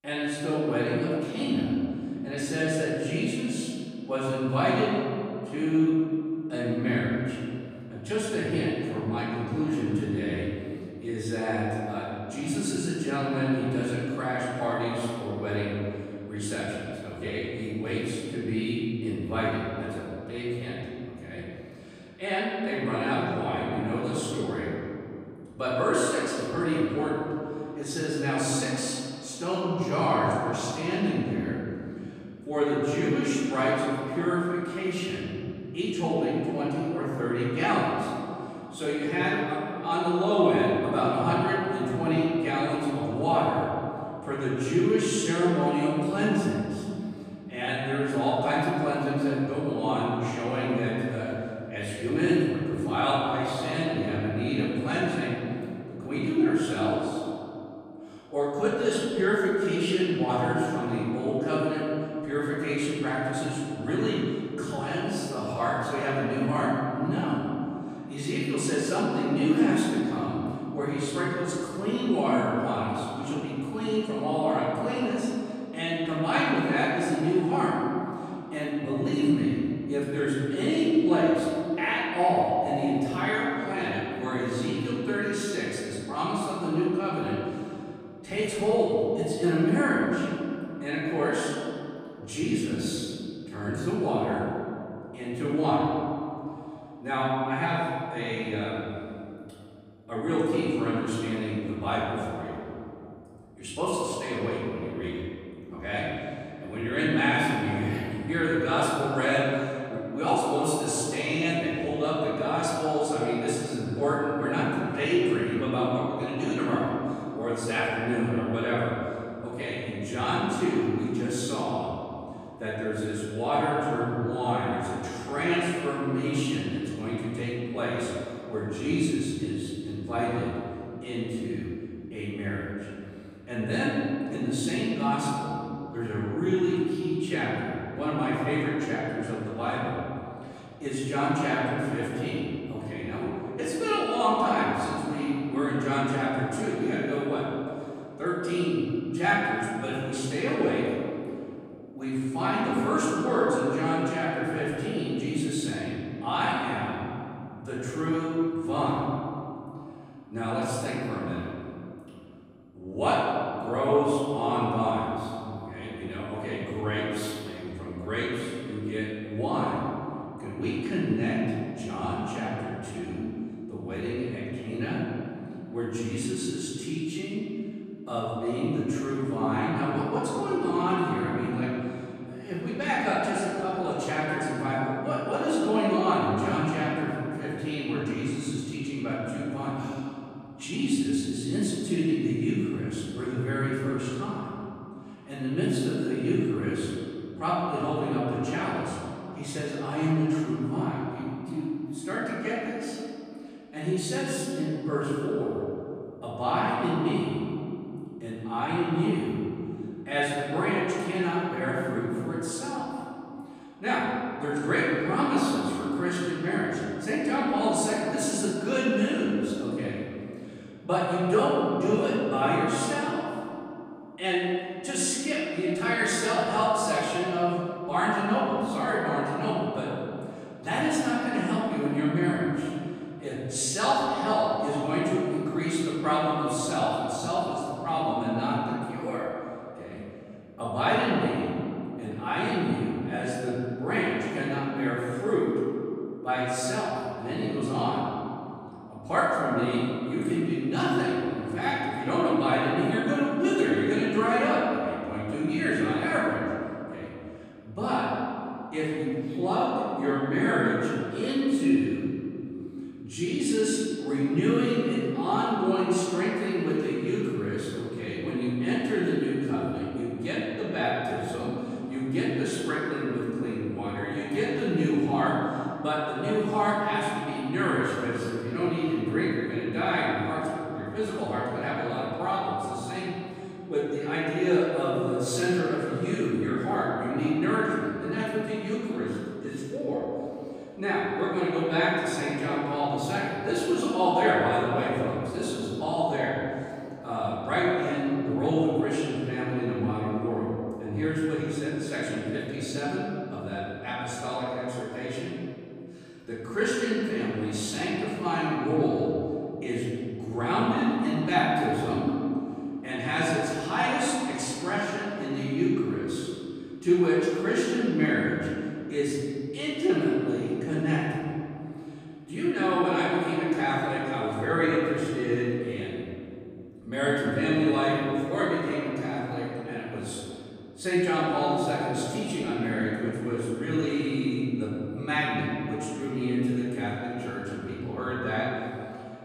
and it's the wedding of Cana. And it says that Jesus was invited to a marriage. And just a hint for my conclusion today. Is that uh, Jesus is a gentleman. He doesn't crash parties or wedding receptions, okay? He waits to be invited. That's a big hint, okay? And they run out of wine. You know the story. But verse six is pretty important. It says Now six stone jars were standing there for the Jewish rites of purification, each holding 20 or 30 gallons. So you had uh, on the low end about 120 gallons of water for the Jewish ceremonial cleansings. And there is all kinds of cleansings that go on showing that uh, as humans, we're defiled by sin, we have a need of cleansing, but can we do it ourselves? Or could this purification waters from the old covenant purification practices really cleanse the heart so we have a new heart? No. Ezekiel says something new has to come where he sprinkles clean water upon us. We shall be clean from all our uncleanness. And combined with that is a new heart. And believe me, if there's any place at all in the entire planet where Ezekiel 36, this promise of the new covenant, takes hold, it's in a marriage. And of course, Jesus turns the water into wine. Now, I have a um, a real key for understanding the Bible for you. You're supposed to stay awake when you read it, okay? And when you're in Mass and you, you hear the gospel read, we're, we're all supposed to stand. They hold up the gospels. I mean, this is important. We're not the daydream about what we're going to do tomorrow or this afternoon or whatever. Okay, in John 2, we just saw. That there's this water turned wine. There's a transformation that's going to take place where Jesus is invited into a marriage. And then in the same gospel, there's a really key chapter. One of my favorite chapters of the Bible is John chapter 15. Okay, now it's been a long time since we were in John chapter 2. We had to go, what, 13 chapters? But if we stay awake, we find the first words in John chapter 15, Jesus saying, I am the true vine. Now let's think for a minute. What grows on vines? Okay, we know, okay, grapes, and from grapes you get wine. Can we connect John chapter 2, the wedding at Cana, where Jesus is teaching? Of being the true vine. Now, what, what's going on here? I mean, like, if we back up just a couple of chapters and find out, what, what is going on in John chapter 15 where Jesus is teaching about true vine? Jesus is instituting the Eucharist for the very first time. And in the midst of the Eucharist, probably holding up the chalice, he says, I am the true vine. Do you, do you start to get this? And he says in verse 4, Abide in me and i and you as the branch cannot bear fruit for itself now there's great promises for christian marriage st john paul ii this is the good news okay but you don't do it by yourself and just skip the entire self-help section of barnes and noble sorry barnes and noble but that is not going to help you in your marriage. Self help is going to increase the problem of self, and self is the problem and not the cure. Okay. Abide in me and I in you as the branch cannot bear fruit by itself. And then he goes on apart from me, you can do nothing. In fact, if you don't abide in me, you're going to wither, you're going to dry up at 8.2 years on average. Okay. But if you plug your marriage into Jesus renewing and ongoing strengthening with the Eucharist. Okay, when you enter the new covenant, you get the baptism, you get the sprinkling with clean water, you get the new heart. But the new heart has to be nourished because if you don't eat and drink, you're going to die, and your heart's go- your physical heart's going to have a lot of problems. The same with the idea of the center of you, your heart. You need nourishment, and that's what the Eucharist is for now we're going to go back to st john paul ii this was all there by the way folks this is all there uh, right in the role of the christian family in a modern world and here's what he says section 57 of that apostolic exhortation the christian family's sanctifying role is grounded in baptism and has its highest expression in the eucharist to which christian marriage is intimately connected do you know when i became a catholic i was very interested in marriage and family life before i became a catholic and it was st john paul ii's teaching on marriage which was really the magnet which drew me into the catholic church and people heard that